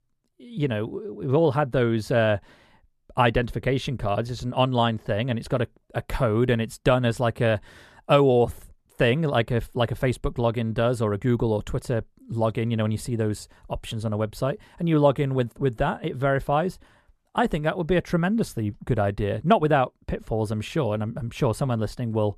you know we've all had those uh identification cards it's an online thing and it's got a a code and it's done as like a oauth thing like if like a facebook login does or a google or twitter login you know when you see those options on a website and you log in with with that it verifies i think that would be a tremendously good idea not without pitfalls i'm sure and i'm, I'm sure someone listening will